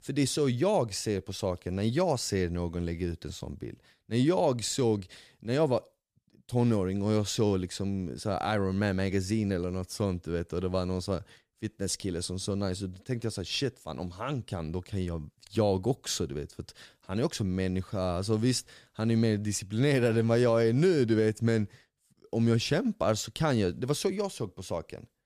För det är så jag ser på saker när jag ser någon lägga ut en sån bild När jag såg, när jag var tonåring och jag såg liksom så här Iron Man Magazine eller något sånt du vet Och det var någon så här fitnesskille som så nej nice. så tänkte jag såhär shit, fan om han kan, då kan jag jag också du vet för att han är också människa, alltså visst, han är mer disciplinerad än vad jag är nu du vet men om jag kämpar så kan jag, det var så jag såg på saken